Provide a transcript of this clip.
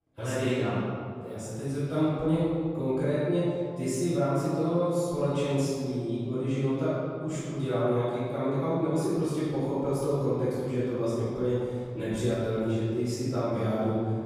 se, hledej dál. Já se teď zeptám úplně konkrétně, ty si v rámci toho společenství Vody života už udělal nějaký coming out, nebo si prostě pochopil z toho kontextu, že je to vlastně úplně nepřijatelný, že ty si tam v jádru